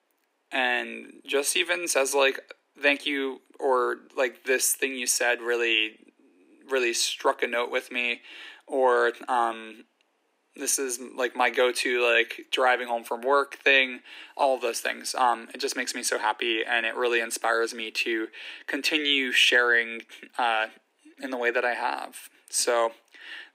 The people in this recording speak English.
and just even says like thank you or like this thing you said really really struck a note with me or um this is like my go-to like driving home from work thing all of those things um it just makes me so happy and it really inspires me to continue sharing uh in the way that I have so